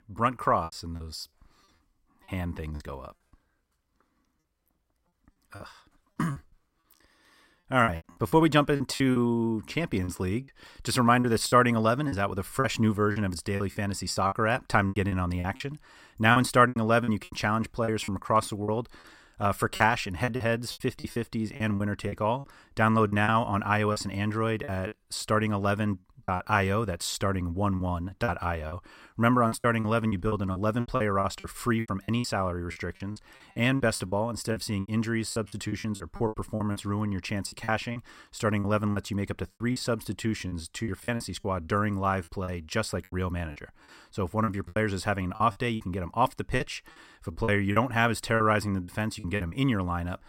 Brunt cross and those hand things go up. Ugh. all right before we jump into champions league just a reminder that starting 11 is out with a fresh new version of its daily fantasy soccer app time to get in on the action now in starting 11 you can challenge players from across the world uh, for cash and head-to-heads 50-50s and winner take all download now on ios and android at starting 11 io. That's starting11.io. One one Remember, on starting eleven, you build an eleven-player roster free from any salary restrictions. And best of all, instead of seeing injuries, substitutions, or poor performance ruin your chance of cashing, starting eleven lets you make up to three substitutions to your fantasy squad during live play, just like a real manager. So, if one of your players is having an off day, you can get them off the pitch. If a player you don't have is terrorizing the defense, you can get them in your lineup.